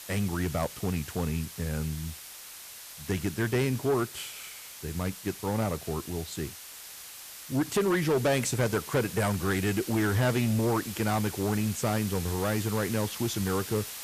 angry about 2020, and they get their day in court. They might get thrown out of court. We'll see. Ten regional banks have had their credit downgraded. We're having more economic warning signs on the horizon right now. Swiss America